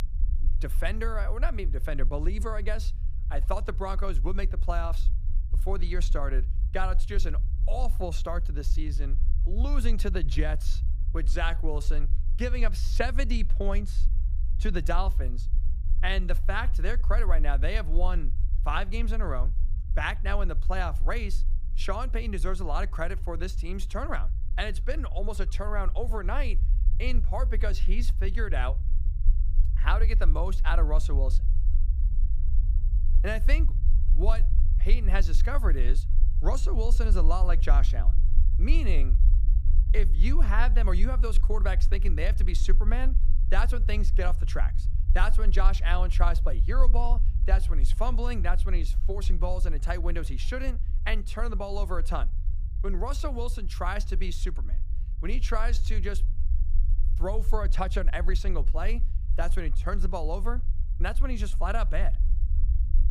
defender, or well, not maybe defender, believer, I guess. I thought the Broncos would make the playoffs before the year started. Got just an awful start to the season. Losing to the Jets with Zach Wilson, giving up 70 points to the Dolphins. And the fact to their credit right now, they have won five games in a row. Back now in the playoff race, Sean Payton deserves a lot of credit for this team's turnaround. And it's been almost a turnaround overnight, in part because he's figured out how to get the most out of Russell Wilson. And I think what Payton has discovered is Russell Wilson is a lot like Josh Allen, meaning. If you have them or you have those quarterbacks thinking they have to be Superman, that's when things get off the tracks. That's when Josh Allen tries to play hero ball. That's when he's fumbling. That's when he's forcing balls into tight windows he shouldn't and turning the ball over a ton. When Russell Wilson tries to be Superman, when he tries to just throw for a touch on every single play, that's when he turns the ball over. And that's when he's just flat out bad.